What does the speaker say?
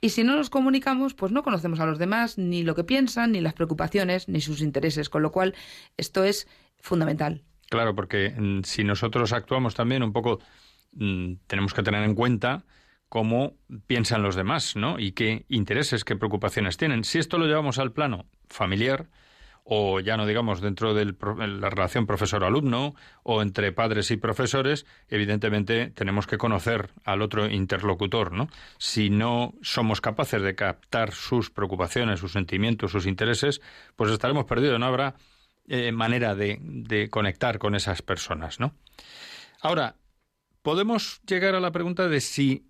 Y si no nos comunicamos, pues no conocemos a los demás ni lo que piensan, ni las preocupaciones, ni sus intereses, con lo cual esto es fundamental. Claro, porque si nosotros actuamos también un poco, tenemos que tener en cuenta... Cómo piensan los demás, ¿no? Y qué intereses, qué preocupaciones tienen. Si esto lo llevamos al plano familiar, o ya no, digamos, dentro de la relación profesor-alumno, o entre padres y profesores, evidentemente tenemos que conocer al otro interlocutor, ¿no? Si no somos capaces de captar sus preocupaciones, sus sentimientos, sus intereses, pues estaremos perdidos, no habrá eh, manera de, de conectar con esas personas, ¿no? Ahora, ¿podemos llegar a la pregunta de si.